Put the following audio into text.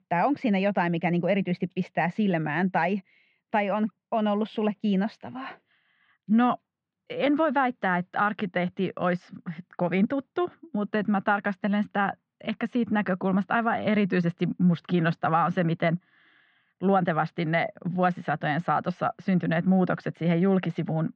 Onko siinä jotain, mikä niin erityisesti pistää silmään tai tai on, on ollut sulle kiinnostavaa? No, en voi väittää, että arkkitehti olisi kovin tuttu, mutta että mä tarkastelen sitä ehkä siitä näkökulmasta. Aivan erityisesti musta kiinnostavaa on se, miten luontevasti ne vuosisatojen saatossa syntyneet muutokset siihen julkisivuun